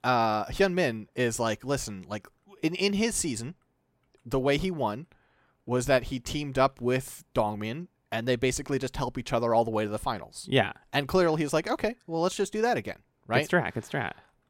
uh, Hyun Min is like, listen, like in, in his season, the way he won. Was that he teamed up with Dongmin, and they basically just help each other all the way to the finals? Yeah. And clearly, he's like, "Okay, well, let's just do that again, right?" That's track, it's track.